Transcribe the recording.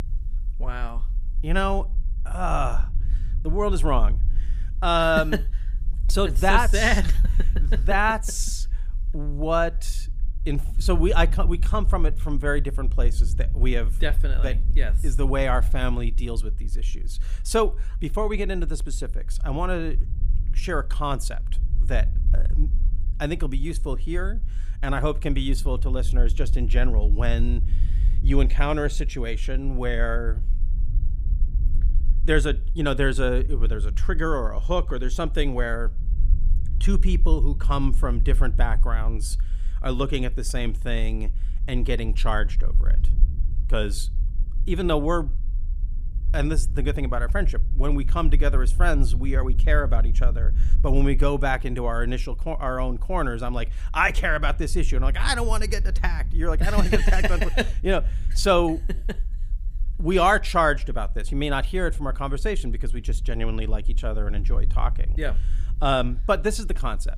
Wow. You know? Uh, the world is wrong. Um So that's that's, so sad. that's what in, so we I we come from it from very different places that we have definitely yes is the way our family deals with these issues. So before we get into the specifics, I want to share a concept that uh, I think will be useful here and I hope can be useful to listeners just in general when you encounter a situation where there's a you know there's a there's a trigger or a hook or there's something where two people who come from different backgrounds, are looking at the same thing and getting charged over it. Because even though we're, and this is the good thing about our friendship, when we come together as friends, we are we care about each other. But when we go back into our initial, cor- our own corners, I'm like, I care about this issue. And I'm like, I don't want to get attacked. You're like, I don't want to get attacked. you know, so we are charged about this. You may not hear it from our conversation because we just genuinely like each other and enjoy talking. Yeah. Um, but this is the